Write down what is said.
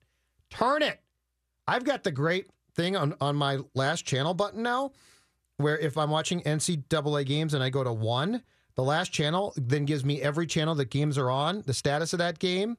turn it i've got the great thing on, on my last channel button now where if i'm watching ncaa games and i go to one the last channel then gives me every channel that games are on the status of that game